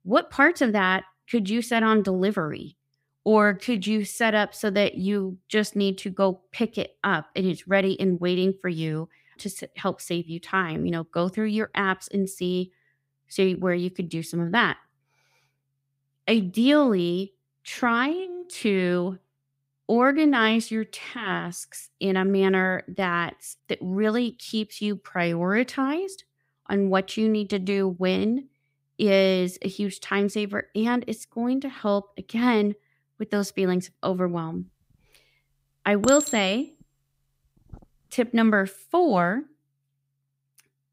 what parts of that could you set on delivery or could you set up so that you just need to go pick it up and it's ready and waiting for you? to help save you time. You know, go through your apps and see see where you could do some of that. Ideally, trying to organize your tasks in a manner that that really keeps you prioritized on what you need to do when is a huge time saver and it's going to help again with those feelings of overwhelm. I will say Tip number four